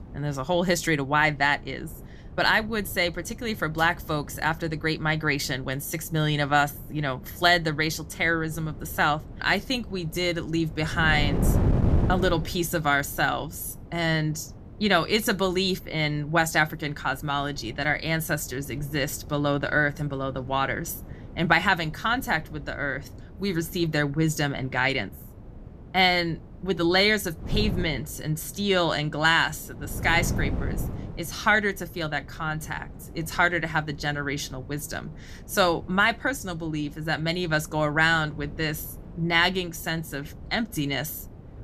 and there's a whole history to why that is but i would say particularly for black folks after the great migration when 6 million of us you know fled the racial terrorism of the south i think we did leave behind a little piece of ourselves and you know it's a belief in west african cosmology that our ancestors exist below the earth and below the waters and by having contact with the earth we receive their wisdom and guidance and with the layers of pavements and steel and glass of so the skyscrapers it's harder to feel that contact it's harder to have the generational wisdom so my personal belief is that many of us go around with this nagging sense of emptiness